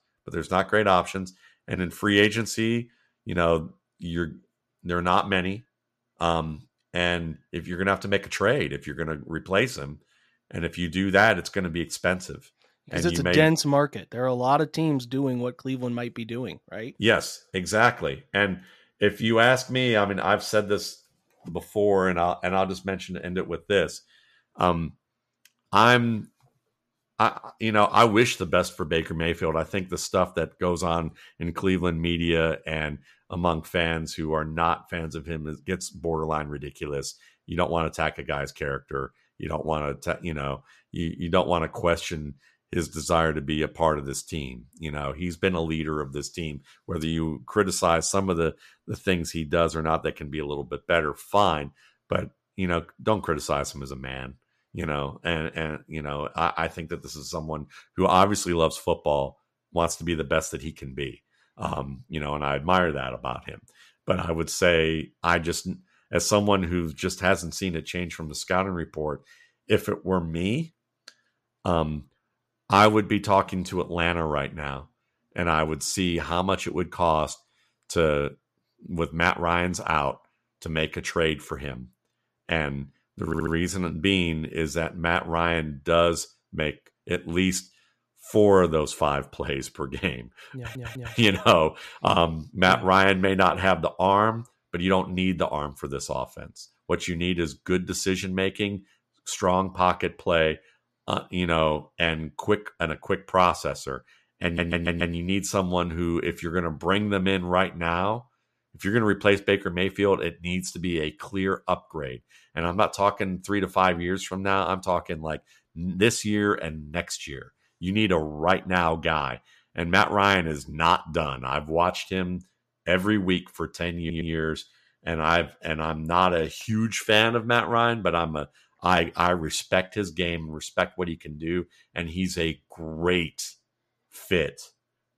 but there's not great options and in free agency you know you're there are not many um and if you're gonna have to make a trade if you're going to replace them and if you do that it's going to be expensive because it's a may... dense market there are a lot of teams doing what cleveland might be doing right yes exactly and if you ask me i mean i've said this before and i'll, and I'll just mention to end it with this um i'm i you know i wish the best for baker mayfield i think the stuff that goes on in cleveland media and among fans who are not fans of him is, gets borderline ridiculous you don't want to attack a guy's character you don't want to ta- you know you, you don't want to question his desire to be a part of this team you know he's been a leader of this team whether you criticize some of the the things he does or not that can be a little bit better fine but you know don't criticize him as a man you know and and you know i, I think that this is someone who obviously loves football wants to be the best that he can be um you know and i admire that about him but i would say i just as someone who just hasn't seen a change from the scouting report if it were me um I would be talking to Atlanta right now, and I would see how much it would cost to, with Matt Ryan's out, to make a trade for him, and the reason being is that Matt Ryan does make at least four of those five plays per game. Yes. You know, um, Matt yeah. Ryan may not have the arm, but you don't need the arm for this offense. What you need is good decision making, strong pocket play. Uh, you know and quick and a quick processor and you need someone who if you're going to bring them in right now if you're going to replace Baker Mayfield it needs to be a clear upgrade and I'm not talking 3 to 5 years from now I'm talking like this year and next year you need a right now guy and Matt Ryan is not done I've watched him every week for 10 years and I've and I'm not a huge fan of Matt Ryan but I'm a I, I respect his game, respect what he can do, and he's a great fit